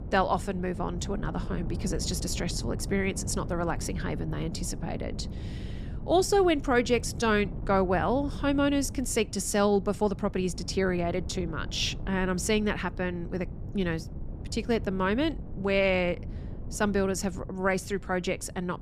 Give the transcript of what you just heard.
they'll often move on to another home because it's just a stressful experience. It's not the relaxing haven they anticipated. Also when projects don't go well homeowners can seek to sell before the property is deteriorated too much and I'm seeing that happen with a you know particularly at the moment where some builders have raced through projects and not